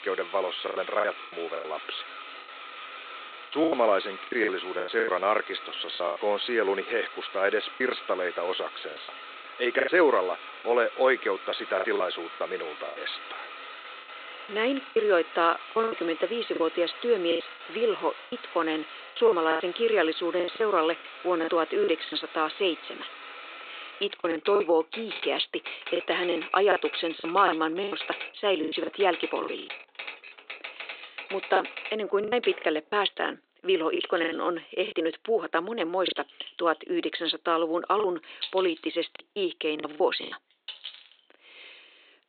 valossa olen rajattomuuden lapsi. Suomalaisen kirjallisuuden seuran arkistossa saakoon sieluni hehkusta edes pirstaleita osaksensa, eikä seuralla ole oikeutta sitä tilaisuutta minulta estää. Näin kirjoittaa 35-vuotias työmies Vilho Itkonen suomalaisen kirjallisuuden seuralle vuonna 1907. Itkonen toivoo kiihkeästi, että hänen ajatuksensa maailman menosta säilyisivät jälkipolville. Mutta ennen kuin näin pitkälle päästään, Vilho Itkonen on ehtinyt puuhata monenmoista 1900-luvun alun poliittisesti kiihkeinä vuosina.